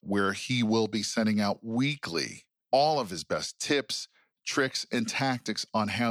where he will be sending out weekly all of his best tips Tricks and tactics on